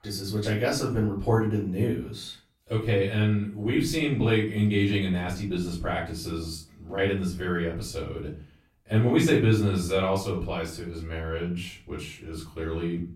which I guess have been reported in the news. Okay. And we've seen Blake engaging in nasty business practices right in this very episode. And when we say business, that also applies to his marriage, which is clearly